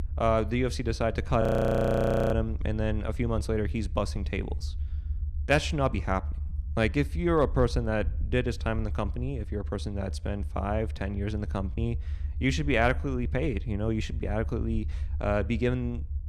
the UFC decided to cut him. And then a few months later, he's busting tables. That should not be happening. Like, if you're a person that did his time in the company, if you're a person that spent five, ten years in the company, you should be adequately paid, you know, you should be adequately, uh, be given